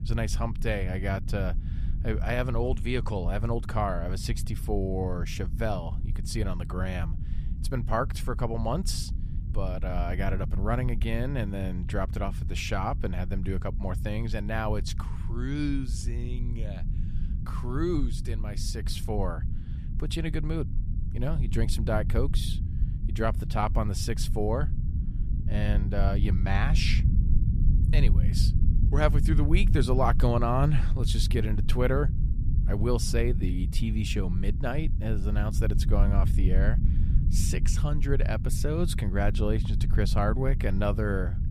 was a nice hump day. I got uh I have an old vehicle. I have an old car. I have a 64 Chevelle. You could see it on the gram. It's been parked for a couple months, but uh, I got it up and running again and then dropped it off at the shop and had them do a couple more things. And now it's cruising. Uh, cruised in my 6'4. Puts you in a good mood. You know, you drink some Diet Cokes, you drop the top on the 6'4, and uh, you mash. Anyways. We're halfway through the week. There's a lot going on. Let's just get into Twitter. I will say the TV show Midnight has announced that it's going off the air. Six hundred episodes. Congratulations to Chris Hardwick, another